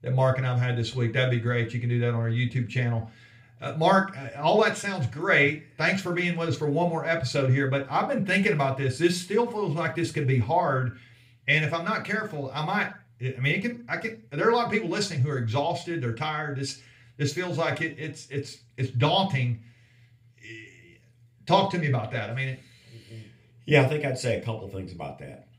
that Mark and I've had this week. That'd be great. You can do that on our YouTube channel. Uh, Mark all that sounds great. Thanks for being with us for one more episode here, but I've been thinking about this. This still feels like this could be hard, and if I'm not careful, I might I mean it can I can there are a lot of people listening who are exhausted, they're tired. This this feels like it it's it's it's daunting. Talk to me about that. I mean, it, yeah, I think I'd say a couple things about that.